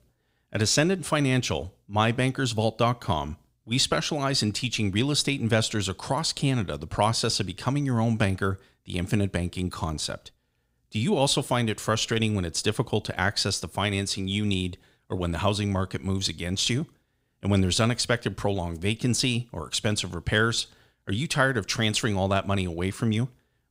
At Ascendant Financial, mybankersvault.com, we specialize in teaching real estate investors across Canada the process of becoming your own banker, the infinite banking concept. Do you also find it frustrating when it's difficult to access the financing you need or when the housing market moves against you? And when there's unexpected prolonged vacancy or expensive repairs, are you tired of transferring all that money away from you?